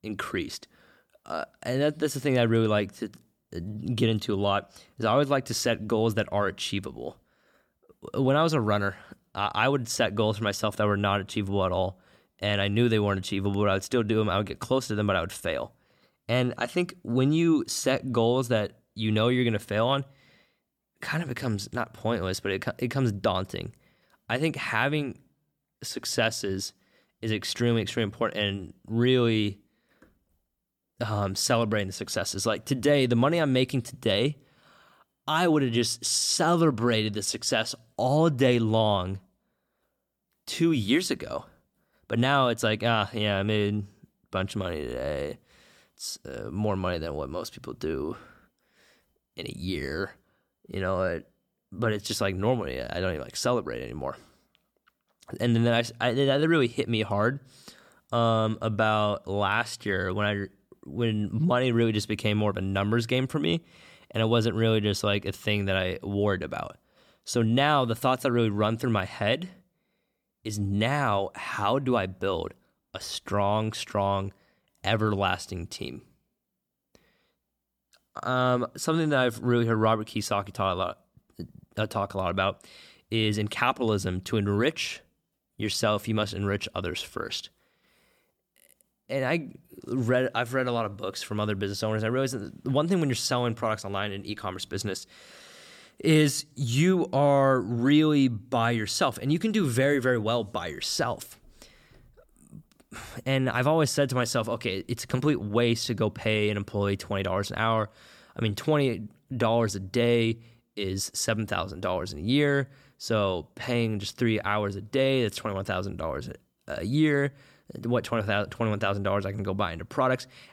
increased uh, and that, that's the thing that i really like to Get into a lot is I always like to set goals that are achievable when I was a runner uh, I would set goals for myself that were not achievable at all, and I knew they weren't achievable, but I would still do them I would get close to them, but I would fail and I think when you set goals that you know you're gonna fail on it kind of becomes not pointless but it, it becomes daunting. I think having successes is extremely extremely important and really um, celebrating the successes. Like today, the money I'm making today, I would have just celebrated the success all day long two years ago. But now it's like, ah, yeah, I made a bunch of money today. It's uh, more money than what most people do in a year. You know, it, but it's just like normally, I don't even like celebrate anymore. And then that I, I, really hit me hard um, about last year when I... When money really just became more of a numbers game for me. And it wasn't really just like a thing that I worried about. So now the thoughts that really run through my head is now, how do I build a strong, strong, everlasting team? Um, something that I've really heard Robert Kiyosaki talk, uh, talk a lot about is in capitalism, to enrich yourself, you must enrich others first and I read, i've read. i read a lot of books from other business owners i realized that the one thing when you're selling products online in an e-commerce business is you are really by yourself and you can do very very well by yourself and i've always said to myself okay it's a complete waste to go pay an employee $20 an hour i mean $20 a day is $7000 in a year so paying just three hours a day that's $21000 a year, what $20, $21,000 I can go buy into products.